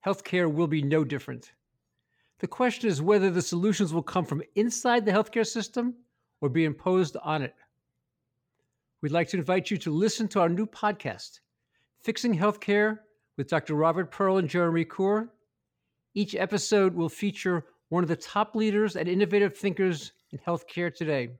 Healthcare will be no different. The question is whether the solutions will come from inside the healthcare system or be imposed on it. We'd like to invite you to listen to our new podcast, Fixing Healthcare with Dr. Robert Pearl and Jeremy Corr. Each episode will feature one of the top leaders and innovative thinkers in healthcare today.